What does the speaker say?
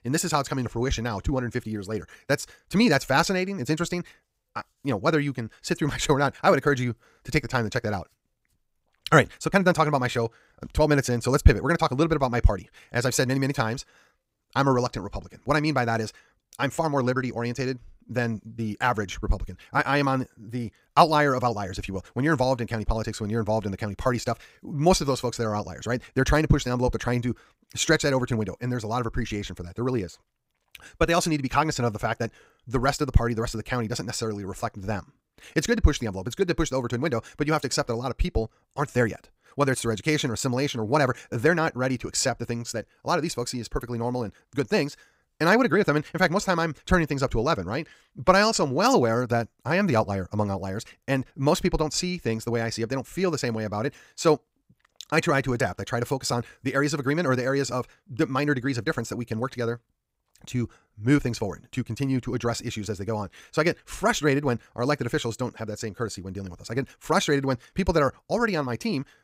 and this is how it's coming to fruition now, 250 years later. That's to me, that's fascinating. It's interesting. I, you know, whether you can sit through my show or not, I would encourage you to take the time to check that out. All right, so kind of done talking about my show. I'm 12 minutes in, so let's pivot. We're going to talk a little bit about my party. As I've said many, many times, I'm a reluctant Republican. What I mean by that is, I'm far more liberty oriented than the average Republican. I, I am on the outlier of outliers, if you will. When you're involved in county politics, when you're involved in the county party stuff, most of those folks that are outliers, right, they're trying to push the envelope, they're trying to stretch that Overton window. And there's a lot of appreciation for that. There really is. But they also need to be cognizant of the fact that the rest of the party, the rest of the county, doesn't necessarily reflect them. It's good to push the envelope. It's good to push the overton window, but you have to accept that a lot of people aren't there yet. Whether it's through education or assimilation or whatever, they're not ready to accept the things that a lot of these folks see as perfectly normal and good things. And I would agree with them. And in fact, most of the time I'm turning things up to 11, right? but i also am well aware that i am the outlier among outliers and most people don't see things the way i see it they don't feel the same way about it so i try to adapt i try to focus on the areas of agreement or the areas of the minor degrees of difference that we can work together to Move things forward to continue to address issues as they go on. So, I get frustrated when our elected officials don't have that same courtesy when dealing with us. I get frustrated when people that are already on my team